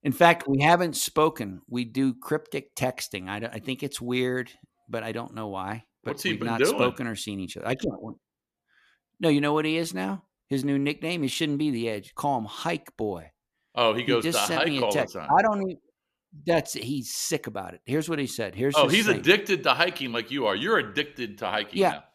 In fact, we haven't spoken. We do cryptic texting. I, d- I think it's weird, but I don't know why. But What's he we've been not doing? spoken or seen each other. I can't no you know what he is now his new nickname he shouldn't be the edge call him hike boy oh he goes he to hike? Call i don't even, that's he's sick about it here's what he said here's oh his he's snake. addicted to hiking like you are you're addicted to hiking yeah